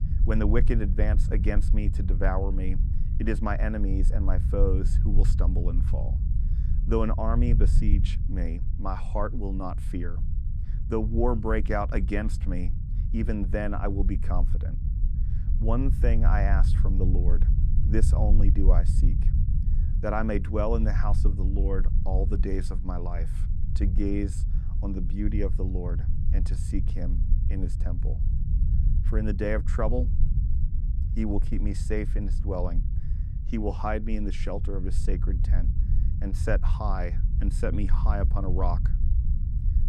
When the wicked advance against me to devour me, it is my enemies and my foes who will stumble and fall. Though an army besiege me, my heart will not fear. Though war break out against me, even then I will be confident. One thing I ask from the Lord, this only do I seek that I may dwell in the house of the Lord all the days of my life. To gaze on the beauty of the Lord and to seek Him in His temple, for in the day of trouble, He will keep me safe in his dwelling, He will hide me in the shelter of his sacred tent and set high and set me high upon a rock.